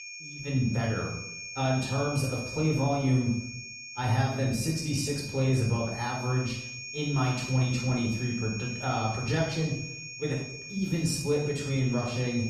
even better. Uh, in terms of play volume, I have them 66 plays above average in my 2023 pro- uh, projection with a even split between rushing